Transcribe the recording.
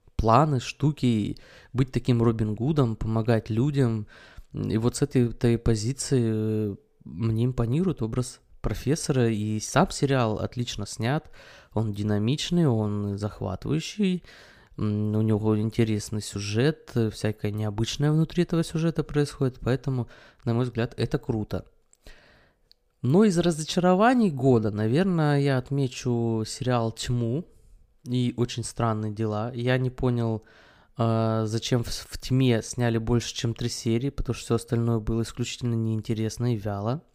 планы, штуки, быть таким Робин Гудом, помогать людям. И вот с этой, этой позиции мне импонирует образ профессора, и сам сериал отлично снят, он динамичный, он захватывающий. У него интересный сюжет, всякое необычное внутри этого сюжета происходит. Поэтому, на мой взгляд, это круто. Но из разочарований года, наверное, я отмечу сериал «Тьму» и «Очень странные дела». Я не понял, зачем в «Тьме» сняли больше, чем три серии, потому что все остальное было исключительно неинтересно и вяло.